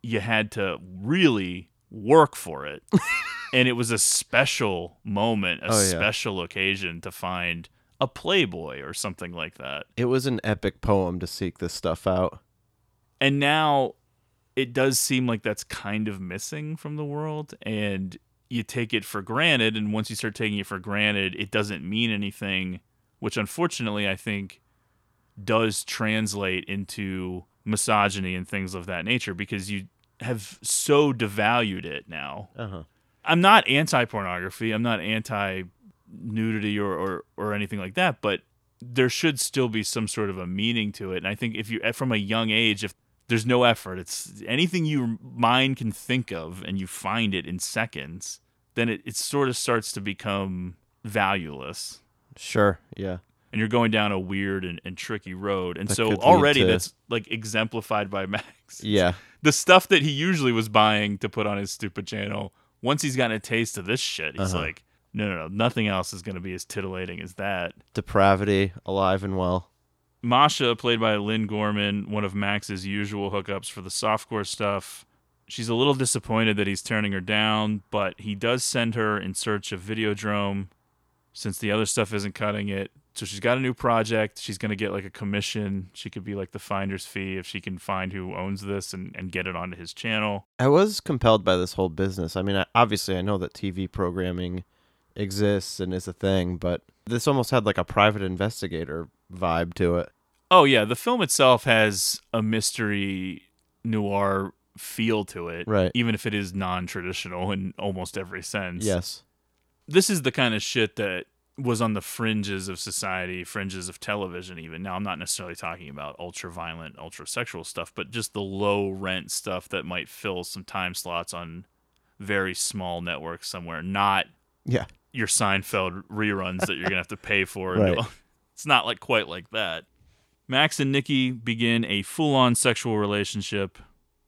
you had to really Work for it. and it was a special moment, a oh, yeah. special occasion to find a playboy or something like that. It was an epic poem to seek this stuff out. And now it does seem like that's kind of missing from the world. And you take it for granted. And once you start taking it for granted, it doesn't mean anything, which unfortunately I think does translate into misogyny and things of that nature because you. Have so devalued it now. Uh-huh. I'm not anti pornography. I'm not anti nudity or, or, or anything like that, but there should still be some sort of a meaning to it. And I think if you, from a young age, if there's no effort, it's anything your mind can think of and you find it in seconds, then it, it sort of starts to become valueless. Sure. Yeah. And you're going down a weird and, and tricky road. And that so already to... that's like exemplified by Max. Yeah. The stuff that he usually was buying to put on his stupid channel, once he's gotten a taste of this shit, he's uh-huh. like, no, no, no. Nothing else is going to be as titillating as that. Depravity alive and well. Masha, played by Lynn Gorman, one of Max's usual hookups for the softcore stuff. She's a little disappointed that he's turning her down, but he does send her in search of Videodrome since the other stuff isn't cutting it. So she's got a new project. She's going to get like a commission. She could be like the finder's fee if she can find who owns this and, and get it onto his channel. I was compelled by this whole business. I mean, I, obviously, I know that TV programming exists and is a thing, but this almost had like a private investigator vibe to it. Oh, yeah. The film itself has a mystery noir feel to it. Right. Even if it is non traditional in almost every sense. Yes. This is the kind of shit that was on the fringes of society fringes of television even now i'm not necessarily talking about ultra violent ultra sexual stuff but just the low rent stuff that might fill some time slots on very small networks somewhere not yeah. your seinfeld reruns that you're going to have to pay for into- it's not like quite like that max and nikki begin a full-on sexual relationship